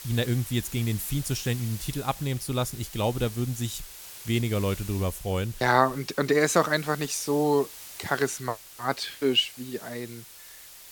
ihn da irgendwie jetzt gegen den Fiend zu stellen, ihn den Titel abnehmen zu lassen, ich glaube, da würden sich weniger Leute drüber freuen. Ja, und, und er ist auch einfach nicht so charismatisch wie ein.